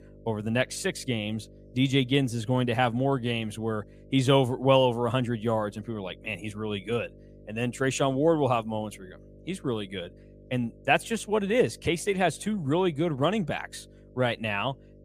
over the next six games, DJ gins is going to have more games where he's over well over a hundred yards, and people are like, "Man, he's really good." And then Trayshawn Ward will have moments where he's, going, he's really good, and that's just what it is. K State has two really good running backs right now,